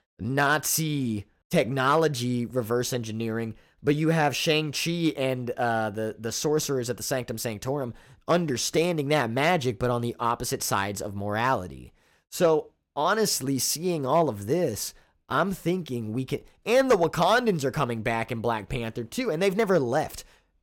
Nazi technology reverse engineering. But you have Shang-Chi and uh, the, the sorcerers at the Sanctum Sanctorum understanding that magic, but on the opposite sides of morality. So, honestly, seeing all of this, I'm thinking we can... And the Wakandans are coming back in Black Panther, too, and they've never left.